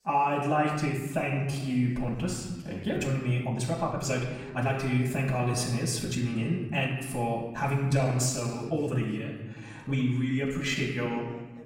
i'd like to thank you pontus thank you for joining me on this wrap up episode i'd like to thank our listeners for tuning in and for having done so all over the year we really appreciate your